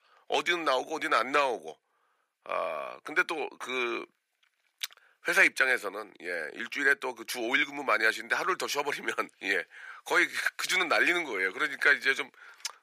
어디는 나오고 어디는 안 나오고 아 근데 또그 회사 입장에서는 예 일주일에 또그주 5일 근무 많이 하시는데 하루를 더 쉬어버리면 예 거의 그 주는 날리는 거예요 그러니까 이제 좀